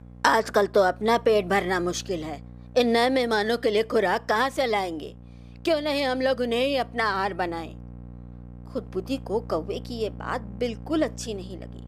तो अपना पेट भरना मुश्किल है। नए मेहमानों के लिए खुराक कहाँ से लाएंगे क्यों नहीं हम लोग उन्हें अपना आहार बनाए खुदबुदी को कौवे की ये बात बिल्कुल अच्छी नहीं लगी